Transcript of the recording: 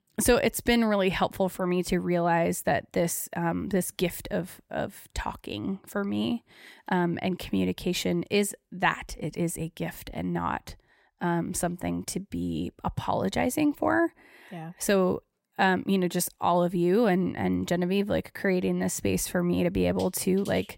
so it's been really helpful for me to realize that this um, this gift of of talking for me um, and communication is that it is a gift and not um, something to be apologizing for. yeah so um, you know just all of you and, and Genevieve like creating this space for me to be able to like